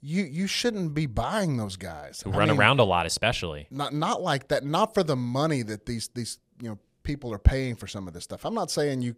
you you shouldn't be buying those guys. Who I run mean, around a lot especially. Not not like that not for the money that these these you know people are paying for some of this stuff. I'm not saying you